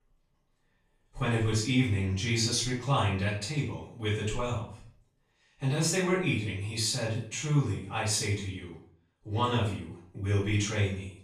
When it was evening, Jesus reclined at table with the twelve. And as they were eating, he said, Truly, I say to you, one of you will betray me.